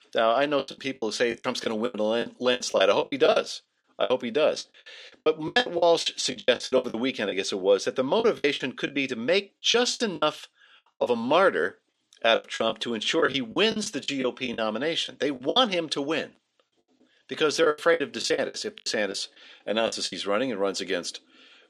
Now, I know some people who say Trump's going to win in a landslide. I hope he does. I hope he does. But Matt Walsh suggested over the weekend, I guess it was, that the motivation could be to make just enough of a martyr out of Trump to ensure he wins the GOP nomination. They want him to win because they're afraid of DeSantis. If DeSantis announces he's running and runs against